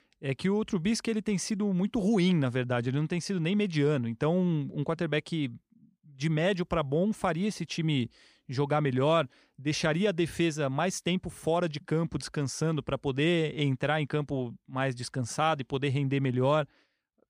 É que o outro bisque, ele tem sido muito ruim, na verdade, ele não tem sido nem mediano. Então, um, um quarterback de médio para bom faria esse time jogar melhor, deixaria a defesa mais tempo fora de campo, descansando para poder entrar em campo mais descansado e poder render melhor,